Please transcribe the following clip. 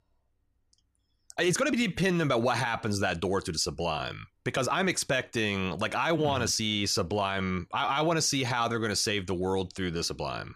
It's going to be dependent about what happens to that door to the sublime, because I'm expecting like I want mm. to see sublime. I, I want to see how they're going to save the world through the sublime